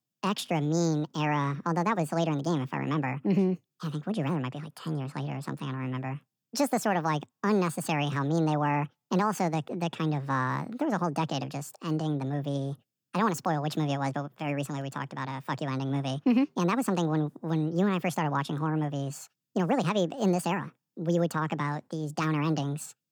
extra mean era. Although that was later in the game, if I remember. Mm-hmm. Yeah, I think Would You Rather might be like ten years later or something. I don't remember. Just the sort of like unnecessary how mean they were. And also the the kind of uh, there was a whole decade of just ending the movie. I don't want to spoil which movie it was, but very recently we talked about a "fuck you" ending movie, mm-hmm. and that was something when when you and I first started watching horror movies. You know, really heavy in this era, we would talk about these downer endings